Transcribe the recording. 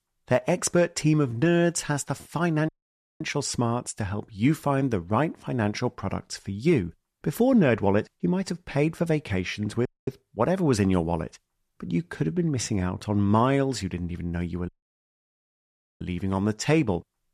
their expert team of nerds has the financial smarts to help you find the right financial products for you before NerdWallet you might have paid for vacations with whatever was in your wallet but you could have been missing out on miles you didn't even know you were leaving on the table